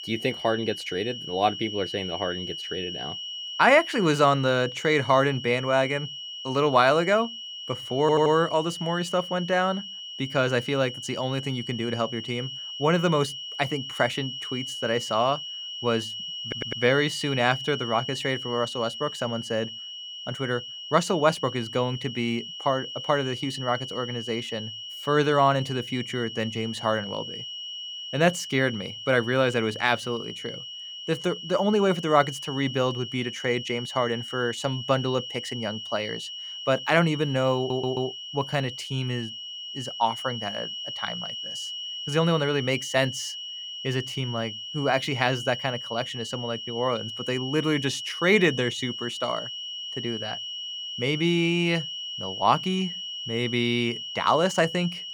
Do you think Harden gets traded? A lot of people are saying that Harden gets traded now. I actually was on the trade Harden bandwagon a little while ago before all this Maury stuff went down because I feel like that's the only thing you can do to help your team. One of the most, I think, prescient tweets that I saw was very soon after the Rockets traded for Russell Westbrook. Someone said on Twitter, russell westbrook is going to be part, a part of the houston rockets organization further on into the future than james harden will be. and that scared me but i realized that it was absolutely true the, th- the only way for the rockets to rebuild would be to trade james harden for some bundle of picks and young players but i don't even know what kind of team is, is offering that at a time like this because the only one that really makes sense is a team like who actually has that kind of collection is someone like new orleans but they literally just traded their superstar to do that. Maybe Milwaukee, maybe Dallas. I think